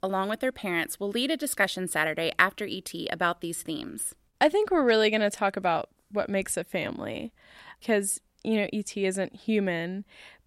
along with their parents, will lead a discussion Saturday after E.T. about these themes. I think we're really going to talk about what makes a family. Because, you know, E.T. isn't human,